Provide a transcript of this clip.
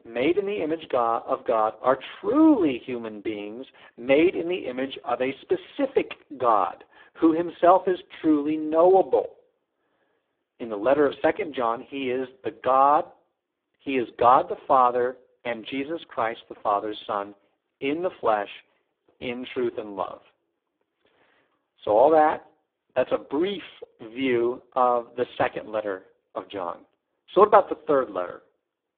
made in the image of God are truly human beings made in the image of a specific God, who Himself is truly knowable in the letter of second john he is the god he is god the father and jesus christ the father's son in the flesh in truth and love so all that that's a brief view of the second letter of john so what about the third letter